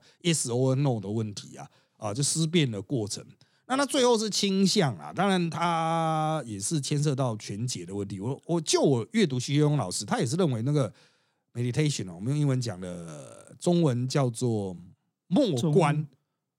s o no” 的问题啊啊，就思辨的过程。那他最后是倾向啊，当然他也是牵涉到全解的问题。我我就我阅读徐勇老师，他也是认为那个 meditation、哦、我们用英文讲的中文叫做默观。